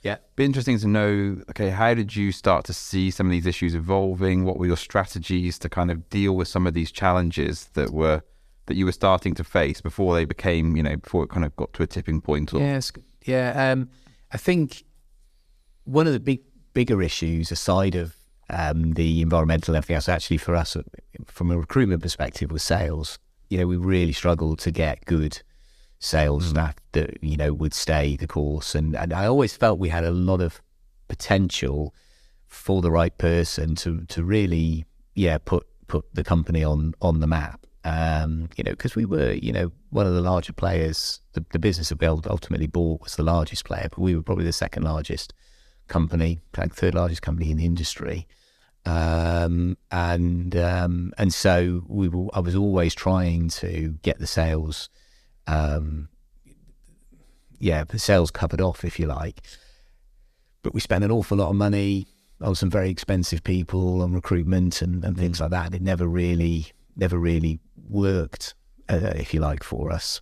Yeah. Be interesting to know, okay, how did you start to see some of these issues evolving? What were your strategies to kind of deal with some of these challenges that were that you were starting to face before they became, you know, before it kind of got to a tipping point or yeah, yeah um, I think one of the big bigger issues aside of um, the environmental and else actually for us from a recruitment perspective was sales, you know we really struggled to get good sales and that you know would stay the course and, and I always felt we had a lot of potential for the right person to, to really yeah put, put the company on on the map. Um, you know, because we were, you know, one of the larger players. The, the business that we ultimately bought was the largest player, but we were probably the second largest company, like third largest company in the industry. Um, and um, and so we were. I was always trying to get the sales, um, yeah, the sales covered off, if you like. But we spent an awful lot of money on some very expensive people on recruitment and, and things mm-hmm. like that, it never really, never really. Worked uh, if you like for us,